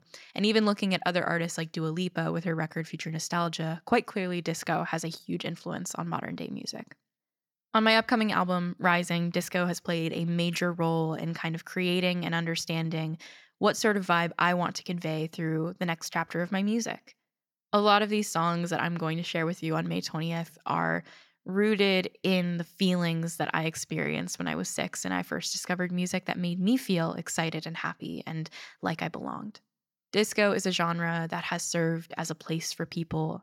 And even looking at other artists like Dua Lipa with her record feature Nostalgia, quite clearly, disco has a huge influence on modern day music. On my upcoming album Rising, disco has played a major role in kind of creating and understanding what sort of vibe I want to convey through the next chapter of my music. A lot of these songs that I'm going to share with you on May 20th are rooted in the feelings that I experienced when I was six and I first discovered music that made me feel excited and happy and like I belonged. Disco is a genre that has served as a place for people